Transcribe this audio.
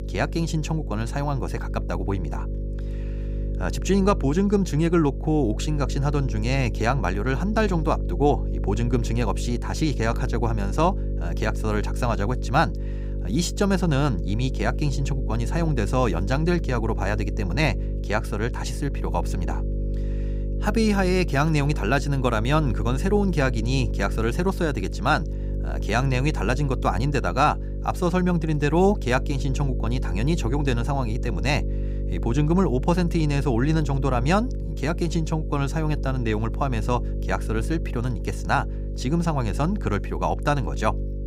계약갱신청구권을 사용한 것에 가깝다고 보입니다. 집주인과 보증금 증액을 놓고 옥신각신하던 중에 계약 만료를 한달 정도 앞두고 보증금 증액 없이 다시 계약하자고 하면서 계약서를 작성하자고 했지만 이 시점에서는 이미 계약갱신청구권이 사용돼서 연장될 계약으로 봐야 되기 때문에 계약서를 다시 쓸 필요가 없습니다. 합의하에 계약 내용이 달라지는 거라면 그건 새로운 계약이니 계약서를 새로 써야 되겠지만 계약 내용이 달라진 것도 아닌데다가 앞서 설명드린 대로 계약갱신청구권이 당연히 적용되는 상황이기 때문에 보증금을 5% 이내에서 올리는 정도라면 계약갱신청구권을 사용했다는 내용을 포함해서 계약서를 쓸 필요는 있겠으나 지금 상황에선 그럴 필요가 없다는 거죠.